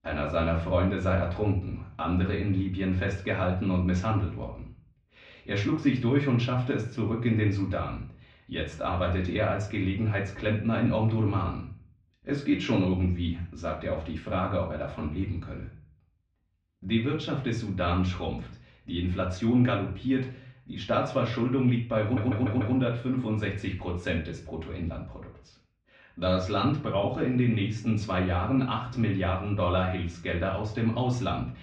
Einer seiner Freunde sei ertrunken, andere in Libyen festgehalten und misshandelt worden. Er schlug sich durch und schaffte es zurück in den Sudan. Jetzt arbeitet er als Gelegenheitsklempner in Omdurman. Es geht schon irgendwie, sagt er auf die Frage, ob er davon leben könne. Die Wirtschaft des Sudan schrumpft, die Inflation galoppiert, die Staatsverschuldung liegt bei 165 Prozent des Bruttoinlandprodukts. Das Land brauche in den nächsten zwei Jahren 8 Milliarden Dollar Hilfsgelder aus dem Ausland,